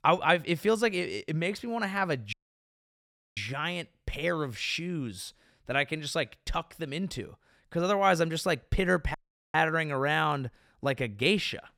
i I've, it feels like it, it makes me want to have a giant pair of shoes that i can just like tuck them into because otherwise i'm just like pitter pattering around like a geisha